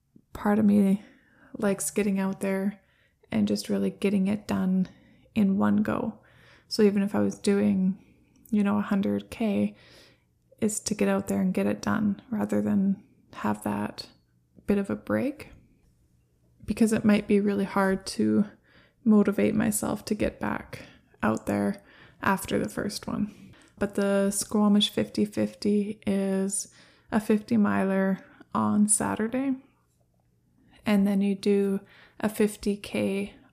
Part of me likes getting out there and just really getting it done in one go. So even if I was doing, you know, 100k is to get out there and get it done rather than have that bit of a break. Because it might be really hard to motivate myself to get back out there after the first one. But the Squamish 5050 is a 50 miler on Saturday. And then you do a 50k